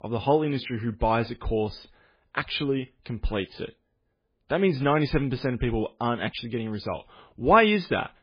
of the whole industry who buys a course actually completes it. That means 97% of people aren't actually getting a result. Why is that?